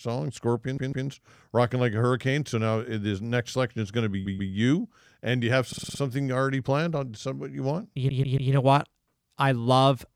song, Scorpions, Rocking Like a Hurricane. So now this next selection is going to be you. And do you have something already planned on something you want? You know what? I love